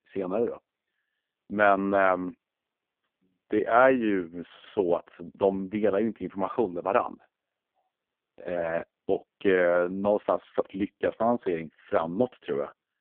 senare. Då. Men eh, det är ju så att de delar ju inte information med varandra. Eh, och eh, någonstans för att lyckas med ansering framåt tror jag eh,